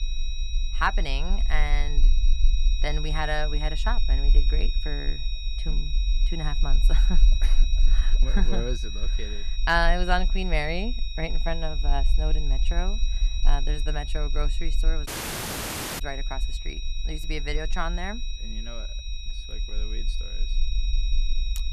happening. And then we had a we had a shop, and we did great for two two and a half months. where was it located? Uh, It was on Queen Mary, right in front of uh, Snowden Metro. Uh, there's the metro grocery store it was right across the street there used to be a videotron there and you know what it's like where the weed store is